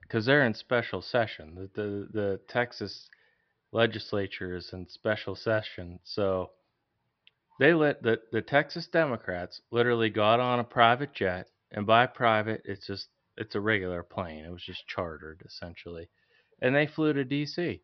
they're in special session the, the the texas legislature is in special session so they let the, the texas democrats literally got on a private jet and by private it's just it's a regular plane it was just chartered essentially and they flew to d.c.